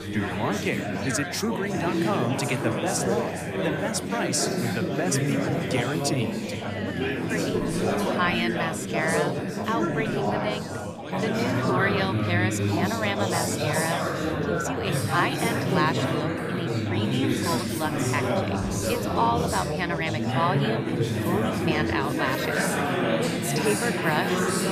do your lawn care. Visit truegreen.com to get the best lawn at the best price with the best people guaranteed. Looking for a new high end mascara without breaking the bank? The new L'Oreal Paris Panorama Mascara gives you a high end lash look in a premium gold luxe packaging. It's all about panoramic volume and fully fanned out lashes. With its tapered brush,